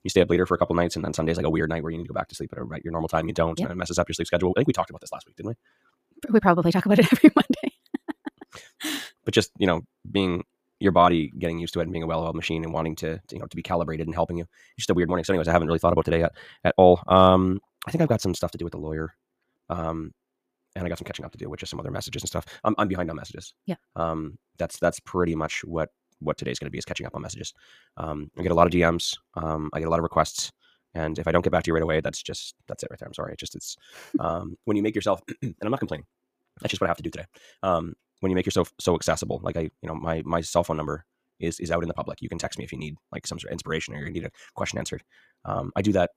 you stay up later for a couple nights and then sundays like a weird night where you need to go back to sleep at a right your normal time you don't yep. and it messes up your sleep schedule i think we talked about this last week didn't we we probably talk about it every monday but just you know being your body getting used to it and being a well-oiled machine and wanting to, to, you know, to be calibrated and helping you It's just a weird morning. So anyways, I haven't really thought about today yet at all. Um, I think I've got some stuff to do with the lawyer. Um, and I got some catching up to do which is some other messages and stuff. I'm, I'm behind on messages. Yeah. Um, that's, that's pretty much what, what is going to be is catching up on messages. Um, I get a lot of DMs. Um, I get a lot of requests, and if I don't get back to you right away, that's just that's it right there. I'm sorry. It's just it's um when you make yourself, and I'm not complaining. That's just what I have to do today. Um, when you make yourself so accessible, like I, you know my my cell phone number is is out in the public. You can text me if you need like some sort of inspiration or you need a question answered. Um, I do that